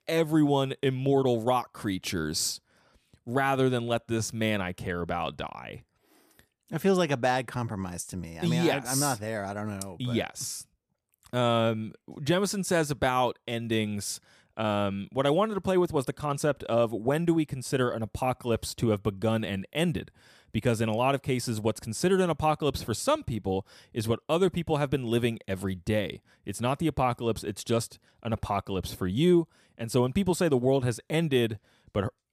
everyone immortal rock creatures rather than let this man I care about die. It feels like a bad compromise to me. I mean yes. I, I'm not there. I don't know. But... yes. um jemison says about endings. Um, what I wanted to play with was the concept of when do we consider an apocalypse to have begun and ended? Because in a lot of cases, what's considered an apocalypse for some people is what other people have been living every day. It's not the apocalypse, it's just an apocalypse for you. And so when people say the world has ended, but uh,